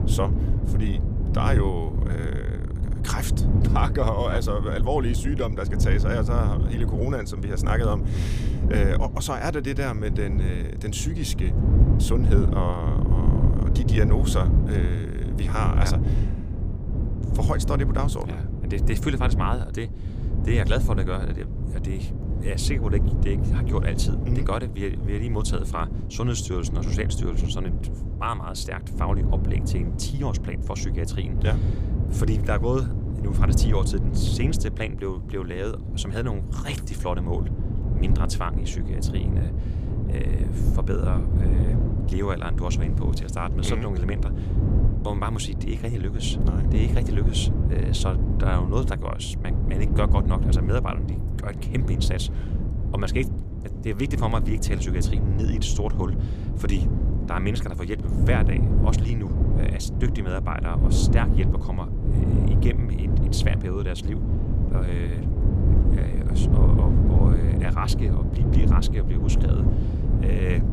så? Fordi der er jo øh, kræftpakker og ja. altså, alvorlige sygdomme, der skal tages af, og så er hele coronaen, som vi har snakket om. Mm-hmm. Øh, og, og så er der det der med den, øh, den psykiske sundhed og, og, og de diagnoser, øh, vi har. Ja. Altså, hvor højt står det på dagsordenen? Ja, men det, det fylder faktisk meget, og det, det er jeg glad for, at det gør. At det, ja, det er jeg er sikker på, at det ikke har gjort altid, men mm. det gør det. Vi har lige modtaget fra Sundhedsstyrelsen og Socialstyrelsen sådan et meget, meget stærkt fagligt oplæg til en 10-årsplan for psykiatrien. Ja. Fordi der er gået, nu fra det 10 år til, at den seneste plan blev, blev lavet, som havde nogle rigtig flotte mål. Mindre tvang i psykiatrien, øh, forbedre øh, levealderen, du også var inde på til at starte med, sådan mm. nogle elementer hvor man bare må sige, at det ikke rigtig lykkes. Nej. Det er ikke rigtig lykkes. Så der er jo noget, der går os. Man, man, ikke gør godt nok. Altså medarbejderne, de gør en kæmpe indsats. Og man skal ikke, det er vigtigt for mig, at vi ikke taler psykiatrien ned i et stort hul. Fordi der er mennesker, der får hjælp hver dag. Også lige nu Af dygtige medarbejdere og stærk hjælp og kommer igennem en, en svær periode af deres liv. Og og, og, og, og er raske og bliver bliv raske og bliver udskrevet.